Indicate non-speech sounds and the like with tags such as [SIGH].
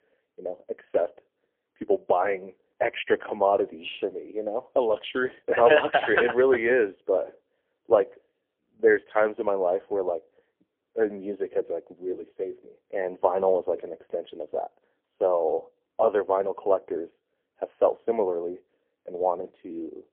you know, accept people buying? extra commodities for me you know a luxury a [LAUGHS] luxury it really is but like there's times in my life where like music has like really saved me and vinyl was like an extension of that so other vinyl collectors have felt similarly and wanted to